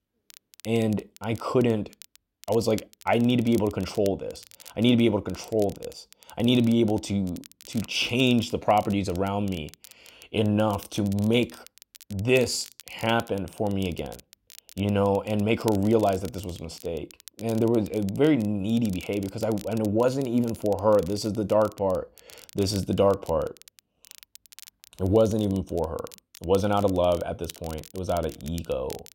and i couldn't i was like i need to be able to control this i need to be able to control this i need to be able to to change the properties around me enough to make this happen for me again you know and make her realize that this was a mistake and there was a very needy behavior because I and it wasn't even for her. This is the dark part. This is the dark part. It wasn't even for her. It wasn't out of love at this point. It was out of ego